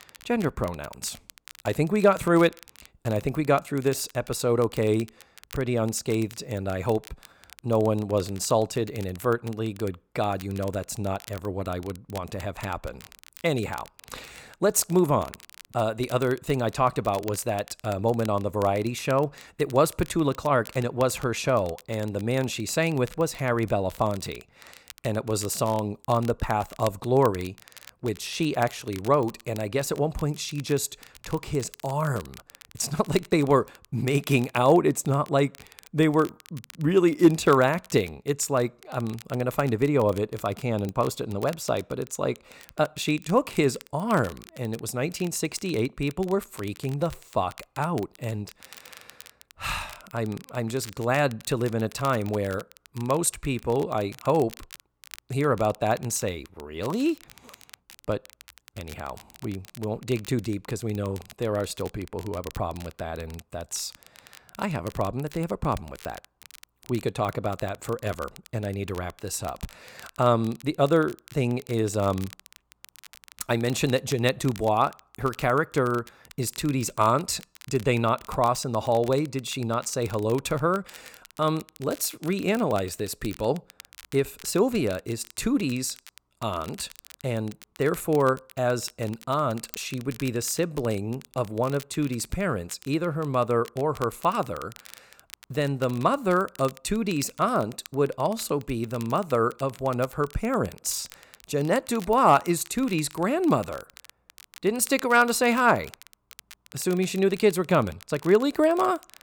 gender pronouns. I think we got through it, and I think we got through this episode okay, pretty unscathed, and I hope no one was insulted inadvertently. Good God, you know that's not ever what I would want to have happen. Anyhow, let's move on. Uh, the other thing I talked about was that uh, moment on the variety show. It was Petula Clark, and it was her show, and the man she sang with was Harry Belafonte and it was a song on the path of glory which she actually wrote and i guess at one point she just took his arm it's not like they were making out it's not like they were really interacting it's like i'm, I'm going to find a video of it if i can and post it in the website but it's like uh, she took his arm and it was 1968 people were freaking the fuck out and am I'm, I'm just glad to live in a time where most people i hope Hear about that and say, really? But anyhow, we won't dig too deep because we know there are still people who have a problem with that. And that's, I have a problem that they have a problem with that. We could talk about that forever. And I need to wrap this up. Um, the other thing is um, I mentioned that Jeanette Dubois, her character is Tootie's aunt. Did they not cross in the hallway? Did she not say hello to her? Um, let's reanalyze this, people. If Sylvia is Tootie's aunt, and therefore as an aunt, she would be the sibling of one of Tootie's parents, either her mother or her father, then the mother of Tootie's aunt would also be the mother of one of her parents. Jeanette Dubois is Tootie's grandmother. Didn't stick around to say hi, assuming she knew the kids were coming. It's like, really, Grandma?